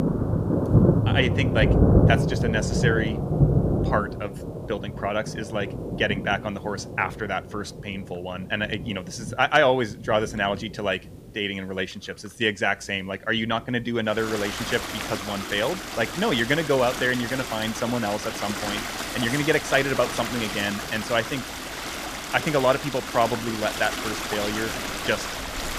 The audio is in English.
I think like, that's just a necessary part of building products is like getting back on the horse after that first painful one. And, I, you know, this is, I, I always draw this analogy to like dating and relationships. It's the exact same. Like, are you not going to do another relationship because one failed? Like, no, you're going to go out there and you're going to find someone else at some point and you're going to get excited about something again. And so I think, I think a lot of people probably let that first failure just